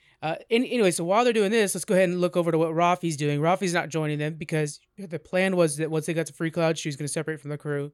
Uh, and anyway, so while they're doing this, let's go ahead and look over to what Rafi's doing. Rafi's not joining them because the plan was that once they got to Free Cloud, she was going to separate from the crew. Uh,